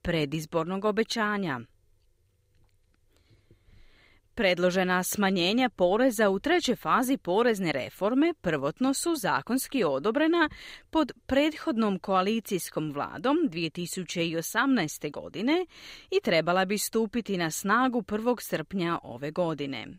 predizbornog obećanja predložena smanjenja poreza u trećoj fazi porezne reforme prvotno su zakonski odobrena pod prethodnom koalicijskom vladom 2018. godine i trebala bi stupiti na snagu 1. srpnja ove godine.